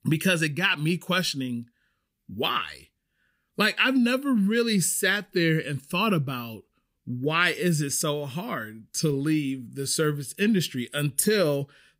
because it got me questioning why like i've never really sat there and thought about why is it so hard to leave the service industry until